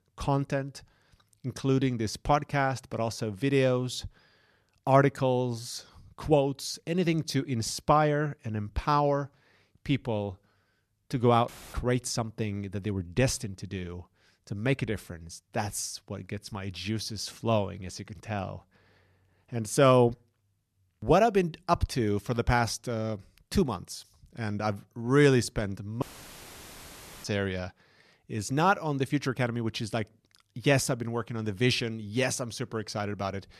content. Including this podcast, but also videos, articles, quotes, anything to inspire and empower people to go out create something that they were destined to do to make a difference. That's what gets my juices flowing, as you can tell. And so, what I've been up to for the past uh, two months, and I've really spent most this area, is not on the Future Academy, which is like Yes, I've been working on the vision. Yes, I'm super excited about it.